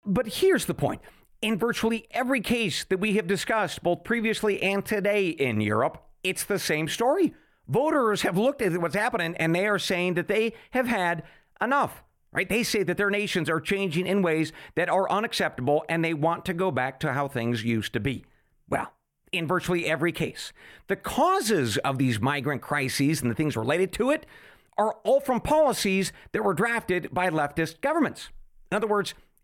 But here's the point in virtually every case that we have discussed, both previously and today in Europe, it's the same story. Voters have looked at what's happening and they are saying that they have had enough. Right? They say that their nations are changing in ways that are unacceptable and they want to go back to how things used to be. Well, in virtually every case, the causes of these migrant crises and the things related to it are all from policies that were drafted by leftist governments. In other words,